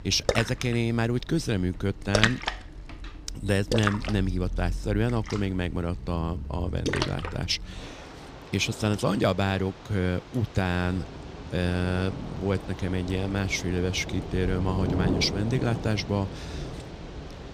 És ezeken én már úgy közreműködtem, de ez nem, nem hivatásszerűen, akkor még megmaradt a, a vendéglátás. És aztán az angyalbárok után, volt nekem egy ilyen másfél éves kitérőm a hagyományos vendéglátásba,